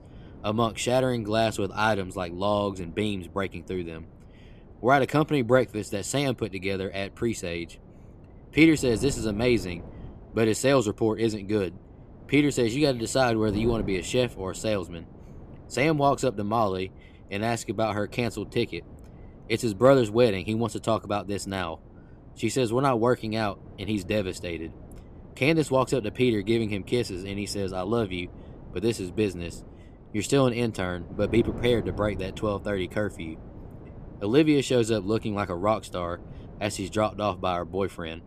amongst shattering glass with items like logs and beams breaking through them. We're at a company breakfast that Sam put together at Presage. Peter says this is amazing, but his sales report isn't good. Peter says you got to decide whether you want to be a chef or a salesman. Sam walks up to Molly and asks about her cancelled ticket. It's his brother's wedding. he wants to talk about this now she says we're not working out and he's devastated candace walks up to peter giving him kisses and he says i love you but this is business you're still an intern but be prepared to break that twelve thirty curfew. olivia shows up looking like a rock star as she's dropped off by her boyfriend